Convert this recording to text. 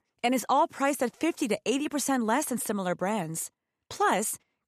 And is all priced at 50 to 80% less than similar brands. Plus,